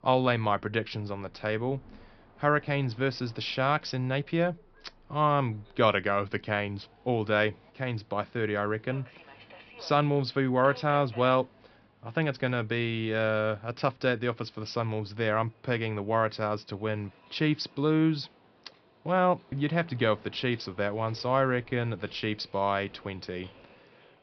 I'll lay my predictions on the table Hurricanes versus the Sharks in Napier. I'm gotta go with the Canes all day. Canes by thirty, I reckon. Sunwolves v Waratahs. Well, I think it's gonna be uh, a tough day at the office for the Sunwolves. There, I'm pegging the Waratahs to win. Chiefs Blues. Well, you'd have to go with the Chiefs of that one, so I reckon the Chiefs by twenty.